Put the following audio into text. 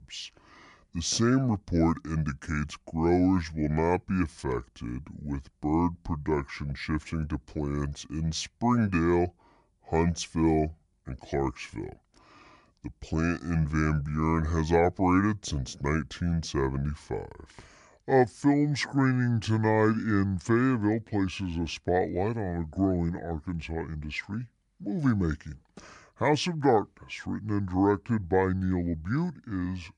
The same report indicates growers will not be affected, with bird production shifting to plants in Springdale, Huntsville, and Clarksville. The plant in Van Buren has operated since 1975. A film screening tonight in Fayetteville places a spotlight on a growing Arkansas industry, movie making. House of Darkness, written and directed by Neil Abute, is